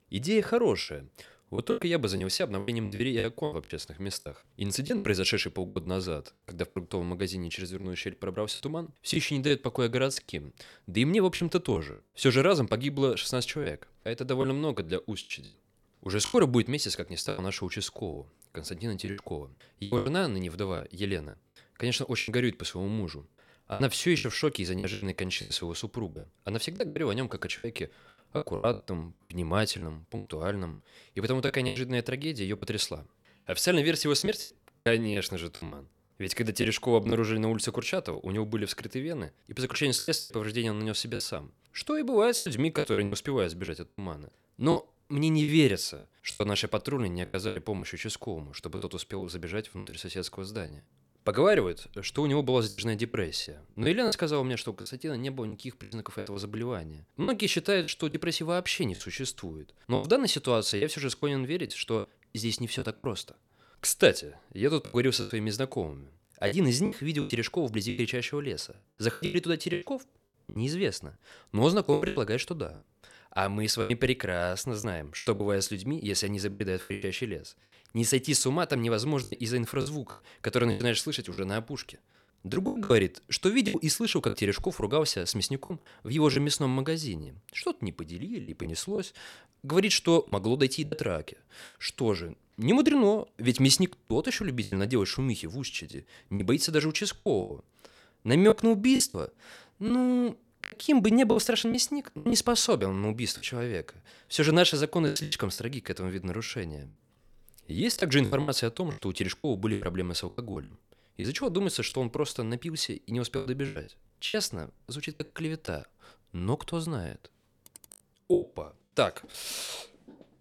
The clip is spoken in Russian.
Идея хорошая, вот только я бы занялся обновлением дверей и окон в общественных местах. Инцидент, произошедший полгода назад, когда в продуктовом магазине через верную щель пробрался туман, все еще не дает покоя городским. Да и мне, в общем-то, тоже. Все же разом погибло 16 человек. А это довольно много для Устчади. Уже скоро будет месяц, как не стало, нашего участкового, Константина Терешкова. Его жена, ныне вдова, Елена, конечно, очень горюет по своему мужу. Она все еще в шоке из-за неожиданной кончины своего супруга. Она всегда говорила о нем как о человеке аккуратном, внимательном, пунктуальном. И потому такая неожиданная трагедия ее потрясла. Официальная версия его смерти? Конечно же, туман. Ведь когда Терешкова обнаружили на улице Курчатова, у него были вскрыты вены, и по заключению следствия повреждения он нанес себе сам. Что и бывает с людьми, которые не успевают сбежать от тумана. Но мне не верится, что наши патрули не оказали помощь участковому, чтобы тот успел забежать внутрь соседского здания. Поговаривают, что у него была затяжная депрессия. Но Елена сказала мне, что у Константина не было никаких признаков этого заболевания. Многие считают, что депрессии вообще не существует. Но в данной ситуации я все же склонен верить, что здесь не все так просто. Кстати, я тут поговорил со своими знакомыми. Один из них видел Терешков вблизи кричащего леса. Заходил ли туда Терешков? неизвестно. Но знакомый предполагает, что да. А мы с вами прекрасно знаем, что бывает с людьми, если они забредают в кричащий лес. Не сойти с ума там невозможно из-за инфразвука, который начинаешь слышать уже на опушке. Другой говорит, что видел и слышал, как Терешков ругался с мясником в его же мясном магазине. Что-то не поделили и понеслось. Говорит, что могло дойти и до траки. Что же, не мудрено, ведь мясник тот еще любитель наделать шумихи в очереди, не боится даже участкового. Намек на убийство? Ну, каким бы ни был страшен мясник, но ну, не способен на убийство человека. Все же наши законы слишком строги к этому виду нарушения. Есть также информация о том, что у Терешкова были проблемы с алкоголем. Из-за чего думается, что он просто напился и не успел добежать? Честно, звучит как клевета, но кто знает. Опа, так,